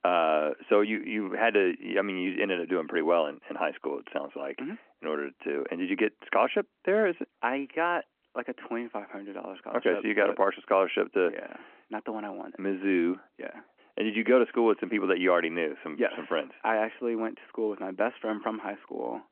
so you you had to i mean you ended up doing pretty well in, in high school it sounds like mm-hmm. in order to and did you get scholarship there is it? i got like a $2500 scholarship okay so you got a partial scholarship to yeah not the one i wanted mizzou yeah and did you go to school with some people that you already knew some yes. some friends i actually went to school with my best friend from high school